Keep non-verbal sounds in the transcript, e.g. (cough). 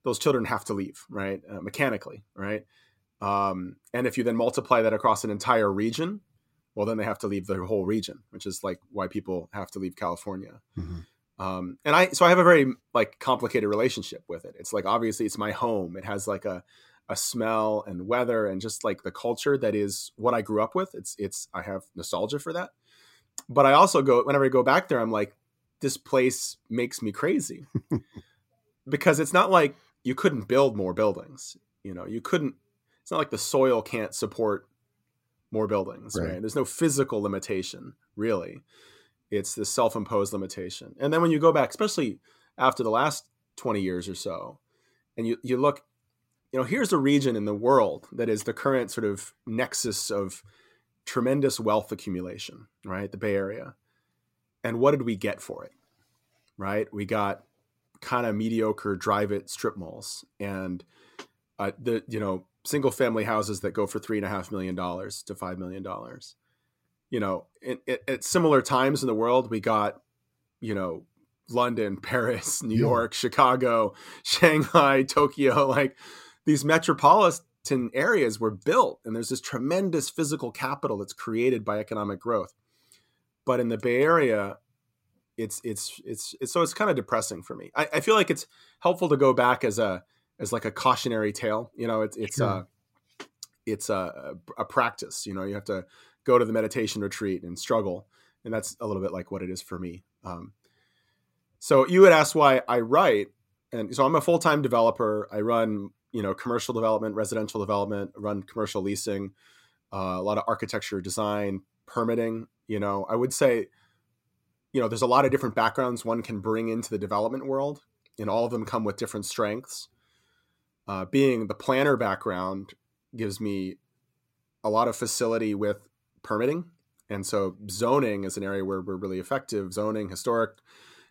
those children have to leave right uh, mechanically right um and if you then multiply that across an entire region well then they have to leave the whole region which is like why people have to leave california mm-hmm. Um and I so I have a very like complicated relationship with it. It's like obviously it's my home. It has like a a smell and weather and just like the culture that is what I grew up with. It's it's I have nostalgia for that. But I also go whenever I go back there I'm like this place makes me crazy. (laughs) because it's not like you couldn't build more buildings, you know. You couldn't it's not like the soil can't support more buildings, right? right? There's no physical limitation, really. It's the self-imposed limitation, and then when you go back, especially after the last twenty years or so, and you, you look, you know, here's a region in the world that is the current sort of nexus of tremendous wealth accumulation, right? The Bay Area, and what did we get for it, right? We got kind of mediocre drive-it strip malls and uh, the you know single-family houses that go for three and a half million dollars to five million dollars. You know, at, at similar times in the world, we got, you know, London, Paris, New yeah. York, Chicago, Shanghai, Tokyo. Like these metropolitan areas were built, and there's this tremendous physical capital that's created by economic growth. But in the Bay Area, it's it's it's, it's so it's kind of depressing for me. I, I feel like it's helpful to go back as a as like a cautionary tale. You know, it, it's sure. uh, it's a it's a a practice. You know, you have to go to the meditation retreat and struggle and that's a little bit like what it is for me um, so you would ask why i write and so i'm a full-time developer i run you know commercial development residential development run commercial leasing uh, a lot of architecture design permitting you know i would say you know there's a lot of different backgrounds one can bring into the development world and all of them come with different strengths uh, being the planner background gives me a lot of facility with Permitting. And so zoning is an area where we're really effective. Zoning, historic